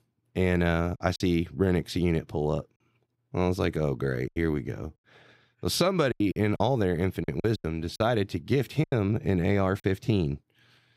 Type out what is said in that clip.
And uh, I see Renix unit pull up. Well, I was like, oh, great, here we go. Well, so somebody in all their infinite wisdom decided to gift him an AR 15